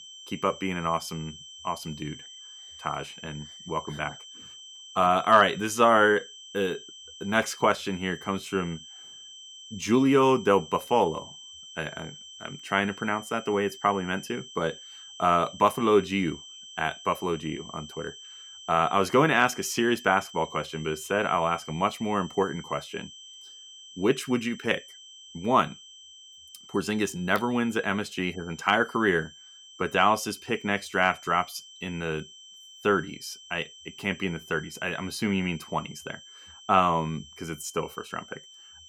keep up being an awesome awesome dude Taj and welcome back Uh all right this is our uh, next question here comes from Julio Del Buffalo I, I, I'm trying to pronounce that the way it's probably meant to, but uh, Buffalo G at Buffalo G on Twitter. Uh, I was going to ask a serious basketball question, but instead I'll ask a much more important question: Which would you pick? One, Porzingis never wins at MSG his entire career, but Dallas's pick next draft drops in the 30s. I it can't be in the 30s. I, I'm assuming you mean 20s there, because um, it's still a first round pick